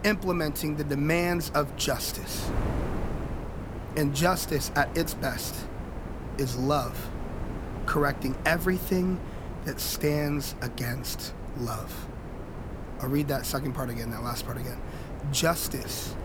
implementing the demands of justice. And justice at its best is love correcting everything that stands against love. I'll read that second part again, that last part again. Justice